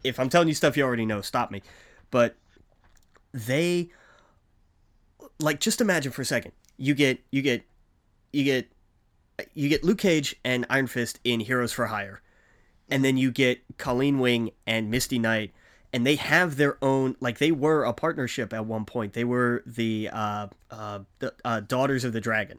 if I'm telling you stuff you already know, stop me. But they like just imagine for a second. You get you get you get you get Luke Cage and Iron Fist in Heroes for Hire. And then you get Colleen Wing and Misty Knight, and they have their own like they were a partnership at one point. They were the uh uh the uh daughters of the